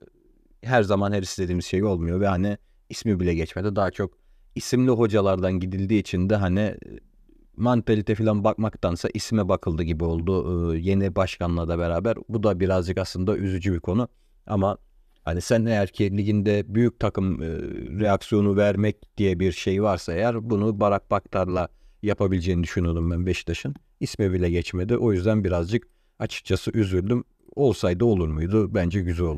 e, her zaman her istediğimiz şey olmuyor. Ve hani ismi bile geçmedi. Daha çok isimli hocalardan gidildiği için de hani... Manipelite falan bakmaktansa isme bakıldı gibi oldu ee, yeni başkanla da beraber. Bu da birazcık aslında üzücü bir konu. Ama hani sen eğer ki liginde büyük takım e, reaksiyonu vermek diye bir şey varsa eğer bunu Barak Baktar'la yapabileceğini düşünürdüm ben Beşiktaş'ın. İsme bile geçmedi o yüzden birazcık açıkçası üzüldüm. Olsaydı olur muydu bence güzel